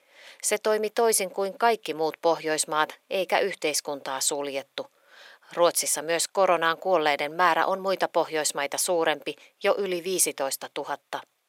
Se toimi toisin kuin kaikki muut pohjoismaat eikä yhteiskuntaa suljettu. Ruotsissa myös koronaan kuolleiden määrä on muita pohjoismaita suurempi, jo yli 15 000.